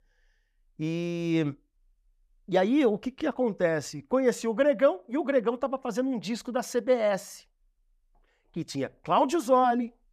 E... e aí o que que acontece? Conheci o Gregão e o Gregão tava fazendo um disco da CBS, que tinha Cláudio Zoli,